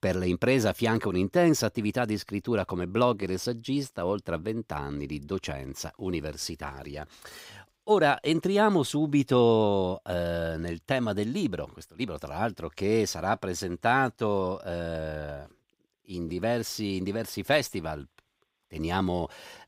per le imprese, affianca un'intensa attività di scrittura come blogger e saggista, oltre a vent'anni di docenza universitaria. Ora entriamo subito eh, nel tema del libro, questo libro tra l'altro che sarà presentato eh, in, diversi, in diversi festival, Teniamo,